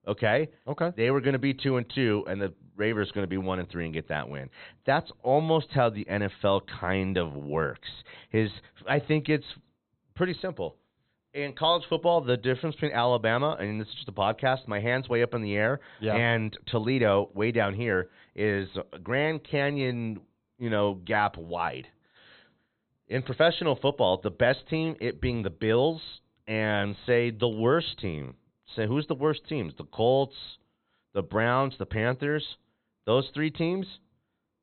okay okay they were going to be two and two and the ravers going to be one and three and get that win that's almost how the nfl kind of works is i think it's pretty simple in college football the difference between alabama and it's just a podcast my hands way up in the air yeah. and toledo way down here is grand canyon you know gap wide in professional football the best team it being the bills and say the worst team say so who's the worst teams the colts the browns the panthers those three teams